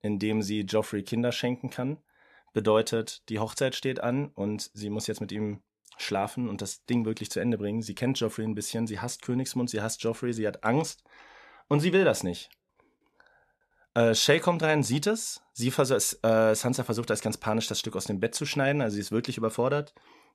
in dem sie Geoffrey Kinder schenken kann. Bedeutet, die Hochzeit steht an und sie muss jetzt mit ihm schlafen und das Ding wirklich zu Ende bringen. Sie kennt Geoffrey ein bisschen, sie hasst Königsmund, sie hasst Geoffrey, sie hat Angst und sie will das nicht. Äh, Shay kommt rein, sieht es. Sie vers- äh, Sansa versucht als ganz panisch das Stück aus dem Bett zu schneiden, also sie ist wirklich überfordert.